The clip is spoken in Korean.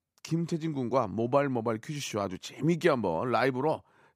김태진 군과 모발 모발 퀴즈쇼 아주 재미있게 한번 라이브로